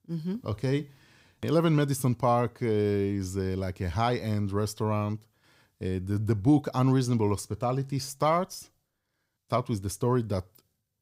okay. Eleven Medicine Park uh, is uh, like a high-end restaurant. Uh, the, the book, Unreasonable Hospitality, starts That with the story that